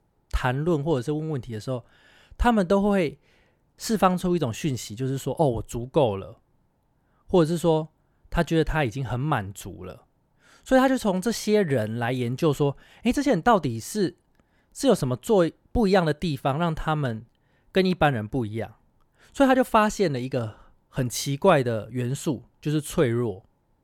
谈论或者是问问题的时候，他们都会释放出一种讯息，就是说：“哦，我足够了，或者是说他觉得他已经很满足了。”所以他就从这些人来研究说：“诶，这些人到底是是有什么做不一样的地方，让他们跟一般人不一样？”所以他就发现了一个很奇怪的元素，就是脆弱